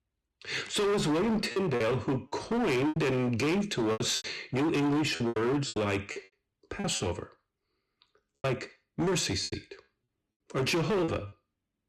So it was William Tyndale who coined and gave to us new English words like Passover, like mercy seat, or Jehovah,